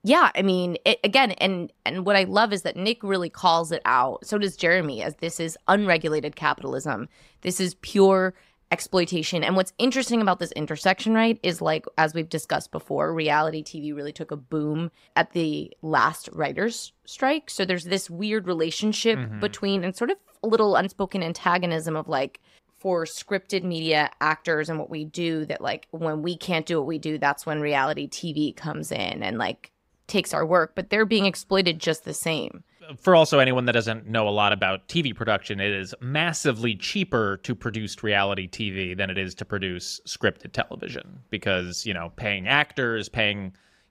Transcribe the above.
yeah, I mean, it, again, and and what I love is that Nick really calls it out. So does Jeremy as this is unregulated capitalism. This is pure Exploitation. And what's interesting about this intersection, right, is like, as we've discussed before, reality TV really took a boom at the last writers' strike. So there's this weird relationship mm-hmm. between, and sort of a little unspoken antagonism of like, for scripted media actors and what we do, that like, when we can't do what we do, that's when reality TV comes in and like takes our work, but they're being exploited just the same for also anyone that doesn't know a lot about tv production it is massively cheaper to produce reality tv than it is to produce scripted television because you know paying actors paying